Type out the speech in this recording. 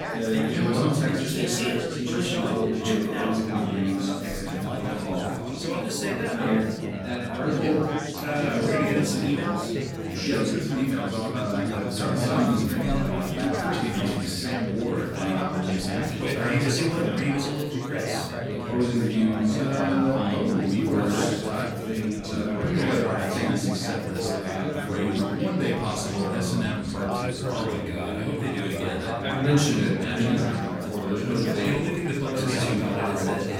uh, in one Texas district, teachers were told to give opposing views of the Holocaust. Now, that article title alone should confuse anybody reading it. Um, you know, opposing views of the worst. Thing to ever happen to uh, a group of people. Um, I mean, I, I've mentioned it many times before. There's no debate as to how